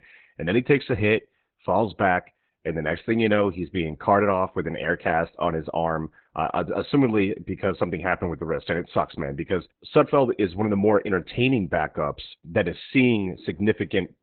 And then he takes a hit, falls back. And the next thing you know, he's being carted off with an air cast on his arm, uh, assumedly because something happened with the wrist. And it sucks, man, because Sudfeld is one of the more entertaining backups that is seeing significant